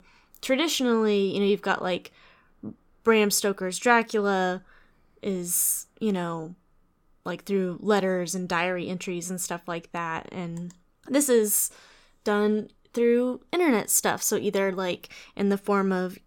traditionally, you know, you've got like Bram Stoker's Dracula is you know like through letters and diary entries and stuff like that. And this is done through internet stuff. So either like in the form of